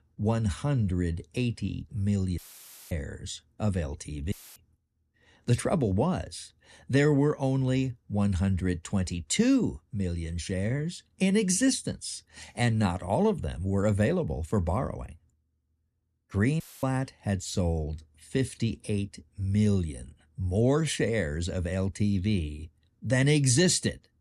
180 million shares of LTV. The trouble was there were only 122 million shares in existence and not all of them were available for borrowing. Greenblatt had sold 58 million more shares of LTV than existed.